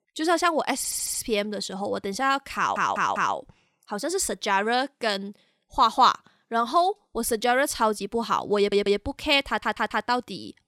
就是像我 SPM 的时候，我等下要考，好像是 Sajara 跟画画，然后我 Sajara 超级不好，我也不 care 他到底